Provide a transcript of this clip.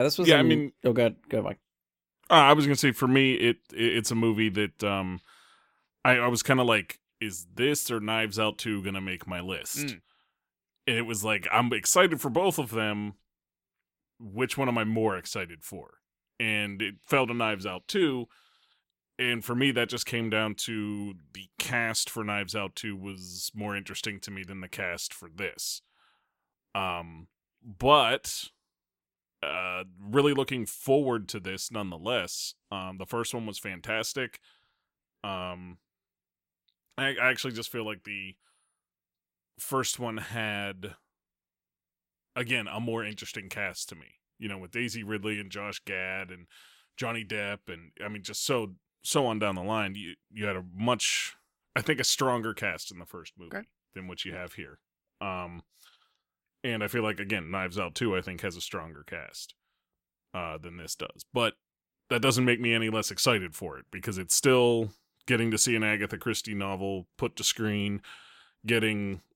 this was. Yeah, some... I mean, oh god, god Mike. Uh I was gonna say for me, it, it it's a movie that um, I I was kind of like, is this or Knives Out two gonna make my list? Mm. And it was like, I'm excited for both of them. Which one am I more excited for? And it fell to Knives Out too. And for me, that just came down to the cast for Knives Out 2 was more interesting to me than the cast for this. Um, but, uh, really looking forward to this nonetheless. Um The first one was fantastic. Um, I, I actually just feel like the first one had again a more interesting cast to me you know with daisy ridley and josh gad and johnny depp and i mean just so so on down the line you you had a much i think a stronger cast in the first movie okay. than what you have here um and i feel like again knives out 2 i think has a stronger cast uh than this does but that doesn't make me any less excited for it because it's still getting to see an agatha christie novel put to screen getting